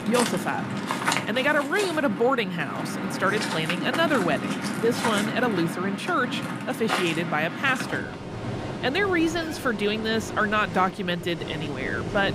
Josefat. And they got a room at a boarding house and started planning another wedding, this one at a Lutheran church officiated by a pastor. And their reasons for doing this are not documented anywhere. But